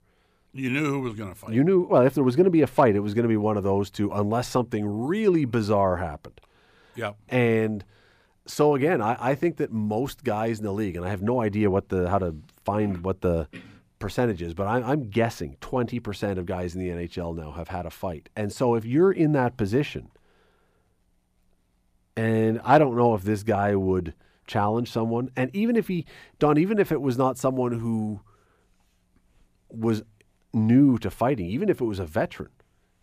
You knew who was going to fight. You knew well if there was going to be a fight, it was going to be one of those two, unless something really bizarre happened. Yeah. And so again, I, I think that most guys in the league, and I have no idea what the how to find what the percentages but I'm, I'm guessing twenty percent of guys in the NHL now have had a fight and so if you're in that position and I don't know if this guy would challenge someone and even if he't even if it was not someone who was new to fighting even if it was a veteran